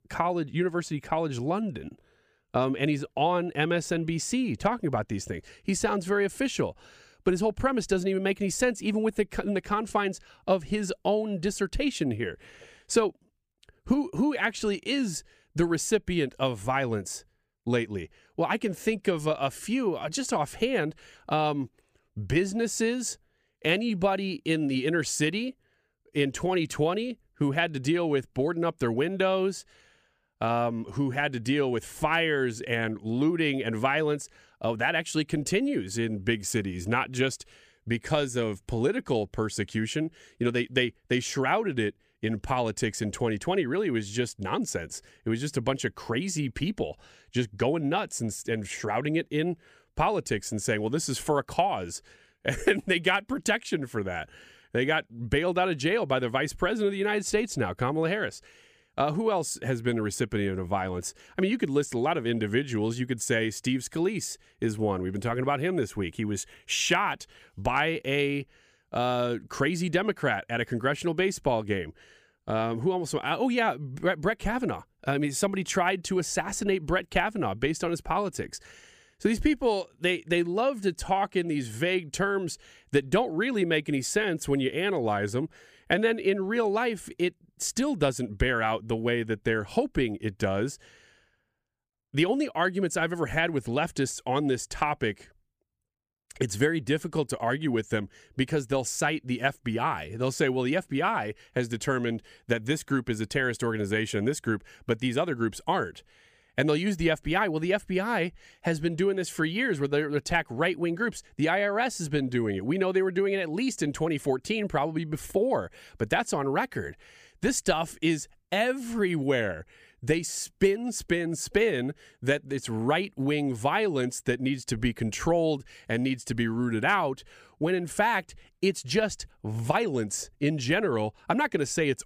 college university college london um, and he's on MSNBC talking about these things. He sounds very official, but his whole premise doesn't even make any sense, even within the, the confines of his own dissertation here. So, who who actually is the recipient of violence lately? Well, I can think of a, a few just offhand um, businesses. Anybody in the inner city in 2020 who had to deal with boarding up their windows. Um, who had to deal with fires and looting and violence. Oh, that actually continues in big cities, not just because of political persecution. you know they, they they shrouded it in politics in 2020. really it was just nonsense. It was just a bunch of crazy people just going nuts and, and shrouding it in politics and saying well this is for a cause and they got protection for that. They got bailed out of jail by the vice President of the United States now Kamala Harris. Uh, who else has been a recipient of violence? I mean, you could list a lot of individuals. You could say Steve Scalise is one. We've been talking about him this week. He was shot by a uh, crazy Democrat at a congressional baseball game. Um, who almost. Uh, oh, yeah, Brett, Brett Kavanaugh. I mean, somebody tried to assassinate Brett Kavanaugh based on his politics. These people, they, they love to talk in these vague terms that don't really make any sense when you analyze them. And then in real life, it still doesn't bear out the way that they're hoping it does. The only arguments I've ever had with leftists on this topic, it's very difficult to argue with them because they'll cite the FBI. They'll say, well, the FBI has determined that this group is a terrorist organization, and this group, but these other groups aren't. And they'll use the FBI. Well, the FBI has been doing this for years where they attack right wing groups. The IRS has been doing it. We know they were doing it at least in 2014, probably before, but that's on record. This stuff is everywhere they spin spin spin that it's right wing violence that needs to be controlled and needs to be rooted out when in fact it's just violence in general I'm not gonna say it's